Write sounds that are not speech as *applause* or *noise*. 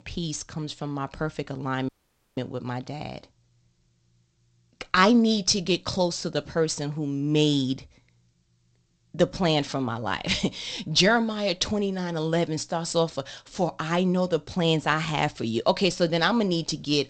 peace comes from my perfect alignment with my dad i need to get close to the person who made the plan for my life *laughs* jeremiah 29 11 starts off for, for i know the plans i have for you okay so then i'm gonna need to get